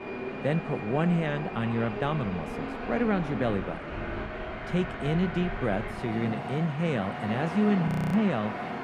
Then put one hand on your abdominal muscles, right around your belly button. Take in a deep breath. So you're gonna inhale. And as you inhale,